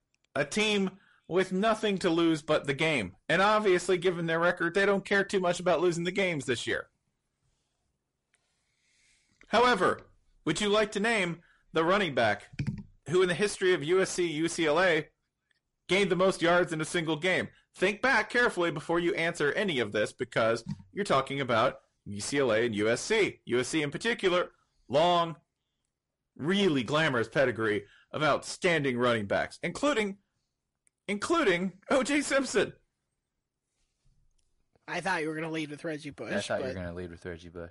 a team with nothing to lose but the game and obviously given their record they don't care too much about losing the games this year however would you like to name the running back who in the history of usc ucla gained the most yards in a single game Think back carefully before you answer any of this, because you're talking about UCLA and USC. USC, in particular, long, really glamorous pedigree of outstanding running backs, including, including OJ Simpson. I thought you were going to lead with Reggie Bush. Yeah, I thought but you were going to lead with Reggie